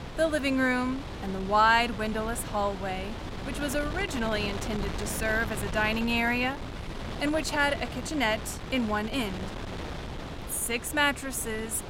the living room, and the wide windowless hallway, which was originally intended to serve as a dining area and which had a kitchenette in one end. Six mattresses